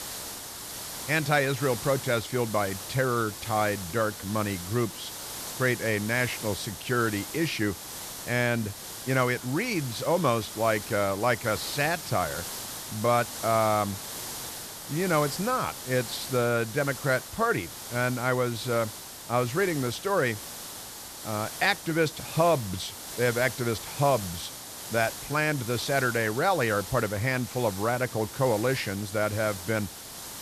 Anti-Israel protests fueled by terror-tied dark money groups create a national security issue, and you know, it reads almost like uh, like a satire, but um, you know, it's not. It's the Democrat Party, and I was. Uh, I was reading the story. Uh, activist hubs, they have activist hubs that planned the Saturday rally, are part of a handful of radical coalitions that have been